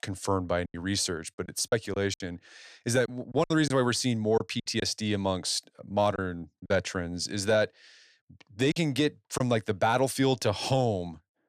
confirmed by any research, but it's speculation, is that one of the reasons why we're seeing more PTSD amongst modern veterans is that they can get from like the battlefield to home